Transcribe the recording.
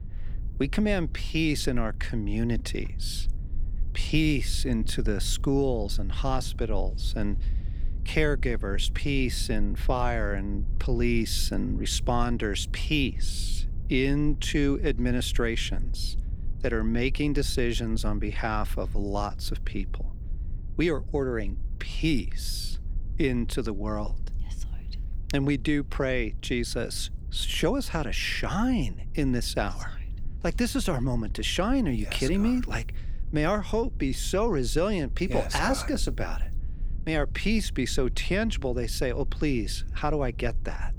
we command peace in our communities Peace into the schools and hospitals and caregivers. Peace in fire and police and responders. Peace into administrations that are making decisions on behalf of lots of people. We are ordering peace into the world. Yes, Lord. And we do pray, Jesus, show us how to shine in this hour. Shine. Like this is our moment to shine. Are you yes, kidding God. me? Like may our hope be so resilient people yes, ask god. us about it may our peace be so tangible they say oh please how do i get that